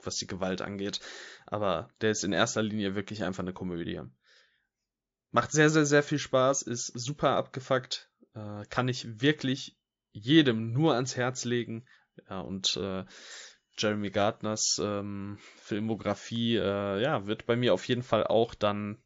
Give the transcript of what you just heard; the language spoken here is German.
was die Gewalt angeht. Aber der ist in erster Linie wirklich einfach eine Komödie. Macht sehr, sehr, sehr viel Spaß, ist super abgefuckt. Äh, kann ich wirklich. Jedem nur ans Herz legen. Ja, und äh, Jeremy Gardners ähm, Filmografie äh, ja, wird bei mir auf jeden Fall auch dann